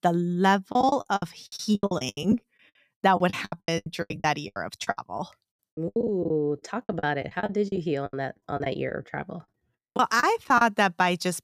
the level of healing that would happen during that year of travel. Ooh, talk about it. How did you heal on that on that year of travel? Well, I thought that by just